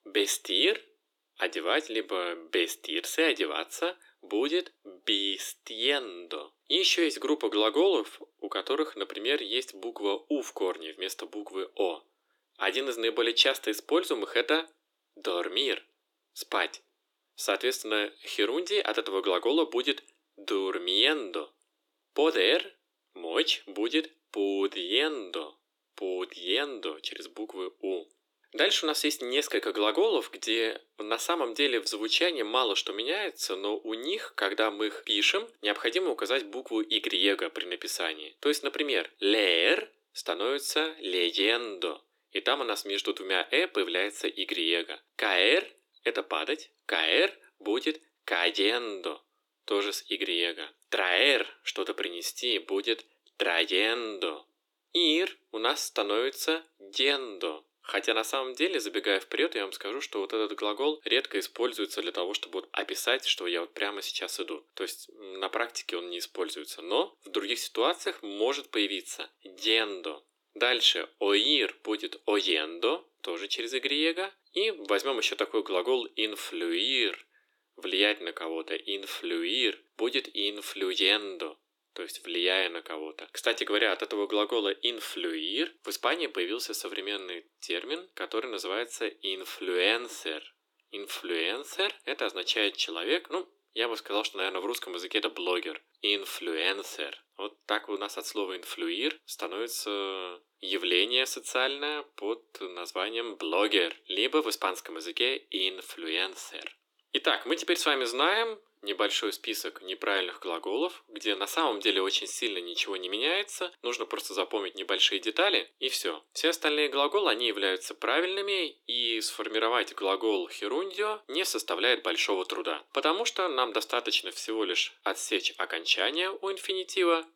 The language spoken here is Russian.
Бестир одевать либо бестирсы одеваться будет bestiendo. И Еще есть группа глаголов, у которых, например, есть буква У в корне вместо буквы О. Один из наиболее часто используемых это дормир спать. Соответственно, херунди от этого глагола будет дурмиендо. Подер, мочь, будет пудьендо. Пудьендо через буквы У. Дальше у нас есть несколько глаголов, где на самом деле в звучании мало что меняется, но у них, когда мы их пишем, необходимо указать букву «й» при написании. То есть, например, леер становится леендо. И там у нас между двумя «э» появляется «й». «Каэр» это падать. Каэр будет кадендо, тоже с Y. Траэр, что-то принести, будет траендо. Ир у нас становится дендо. Хотя на самом деле, забегая вперед, я вам скажу, что вот этот глагол редко используется для того, чтобы описать, что я вот прямо сейчас иду. То есть на практике он не используется, но в других ситуациях может появиться дендо. Дальше «оир» будет «oendo», тоже через «ego». И возьмем еще такой глагол «инфлюир», влиять на кого-то. «Инфлюир» будет «инфлюендо», то есть «влияя на кого-то». Кстати говоря, от этого глагола «инфлюир» в Испании появился современный термин, который называется «инфлюенсер». «Инфлюенсер» — это означает «человек». Ну, я бы сказал, что, наверное, в русском языке это «блогер». «Инфлюенсер». Вот так у нас от слова инфлюир становится явление социальное под названием блогер, либо в испанском языке инфлюенсер. Итак, мы теперь с вами знаем небольшой список неправильных глаголов, где на самом деле очень сильно ничего не меняется, нужно просто запомнить небольшие детали и все. Все остальные глаголы, они являются правильными и сформировать глагол херундио не составляет большого труда, потому что нам достаточно всего лишь отсечь окончание у инфинитива